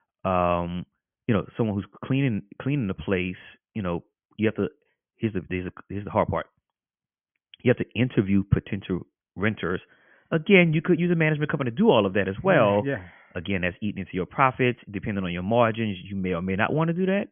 um you know someone who's cleaning cleaning the place you know you have to here's the, here's, the, here's the hard part you have to interview potential renters again you could use a management company to do all of that as well yeah, yeah. again that's eating into your profits depending on your margins you may or may not want to do that